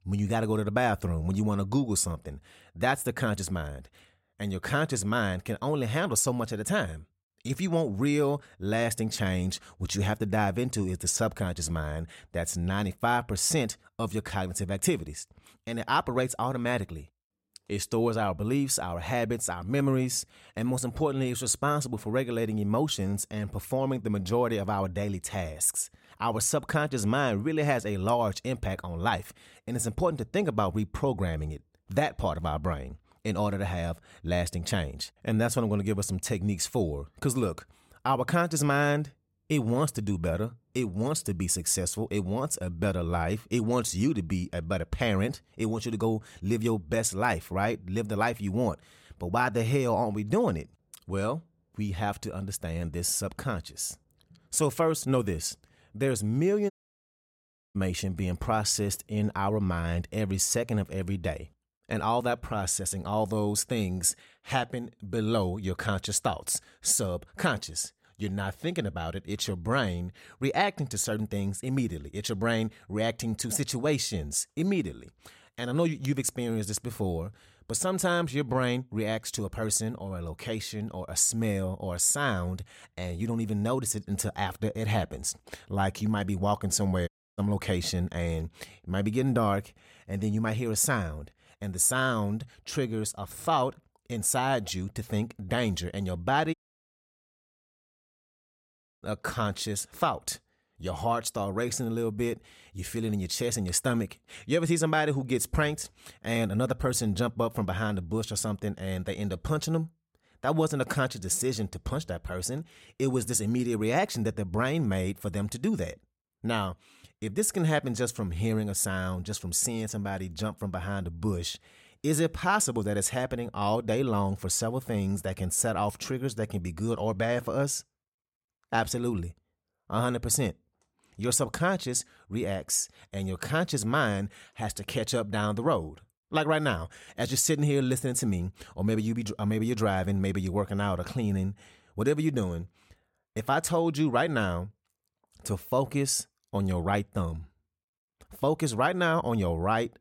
when you got to go to the bathroom, when you want to Google something, that's the conscious mind. And your conscious mind can only handle so much at a time. If you want real, lasting change, what you have to dive into is the subconscious mind. That's 95% of your cognitive activities, and it operates automatically. It stores our beliefs, our habits, our memories, and most importantly, it's responsible for regulating emotions and performing the majority of our daily tasks. Our subconscious mind really has a large impact on life, and it's important to think about reprogramming it, that part of our brain. In order to have lasting change. And that's what I'm gonna give us some techniques for. Cause look, our conscious mind, it wants to do better. It wants to be successful. It wants a better life. It wants you to be a better parent. It wants you to go live your best life, right? Live the life you want. But why the hell aren't we doing it? Well, we have to understand this subconscious. So, first, know this there's millions information being processed in our mind every second of every day. And all that processing, all those things happen below your conscious thoughts, subconscious. You're not thinking about it. It's your brain reacting to certain things immediately. It's your brain reacting to situations immediately. And I know you've experienced this before, but sometimes your brain reacts to a person or a location or a smell or a sound, and you don't even notice it until after it happens. Like you might be walking somewhere, some location, and it might be getting dark, and then you might hear a sound and the sound triggers a thought inside you to think danger and your body wasn't a conscious thought your heart starts racing a little bit you feel it in your chest and your stomach you ever see somebody who gets pranked and another person jump up from behind a bush or something and they end up punching them that wasn't a conscious decision to punch that person it was this immediate reaction that the brain made for them to do that now, if this can happen just from hearing a sound, just from seeing somebody jump from behind a bush, is it possible that it's happening all day long for several things that can set off triggers that can be good or bad for us? Absolutely a hundred percent your subconscious reacts, and your conscious mind has to catch up down the road, like right now, as you 're sitting here listening to me, or maybe you be, or maybe you're driving, maybe you're working out or cleaning, whatever you're doing, if I told you right now to focus. On your right thumb. Focus right now on your right